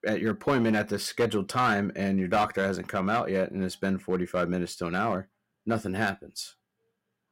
at your appointment at the scheduled time and your doctor hasn't come out yet. And it's been 45 minutes to an hour. Nothing happens,